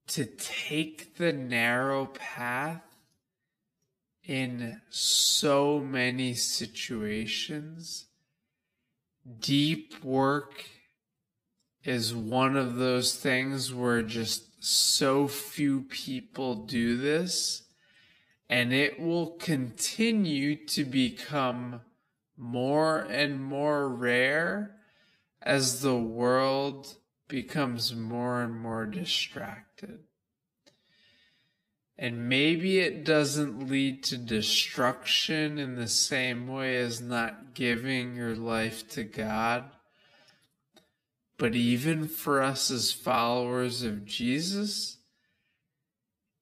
to take the narrow path in so many situations. Deep work is one of those things where just so few people do this, and it will continue to become more and more rare as the world becomes more and more distracted. And maybe it doesn't lead to destruction in the same way as not giving your life to God. But even for us as followers of Jesus,